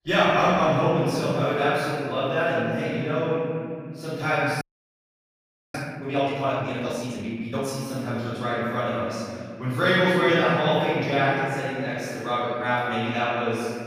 Yeah, I'm, I'm hoping so. I would absolutely love that. And hey, you know, sometimes. When we all get caught up in the NFL season, we, we don't see sometimes what's right in front of us. When Vrabel's wearing that Hall of Fame jacket sitting next to Robert Kraft, maybe that was,